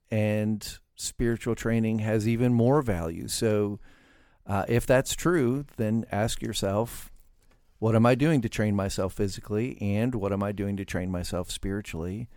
and spiritual training has even more value. So, uh, if that's true, then ask yourself, what am I doing to train myself physically, and what am I doing to train myself spiritually?